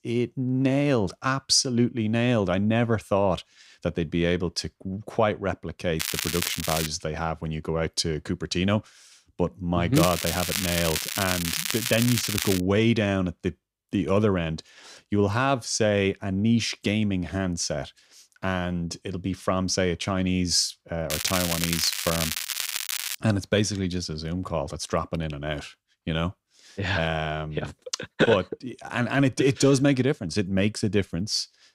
it nailed, absolutely nailed. I never thought that they'd be able to quite replicate the production values they have when you go out to Cupertino, but my mm-hmm. God, they have it nailed. And th- then you sort of go way down at the the other end. You will have, say, a niche gaming handset, and it'll be from, say, a Chinese uh, or Taiwanese firm, and it's basically just a Zoom call that's dropping in and out you know yeah. um yeah. but and and it, it does make a difference it makes a difference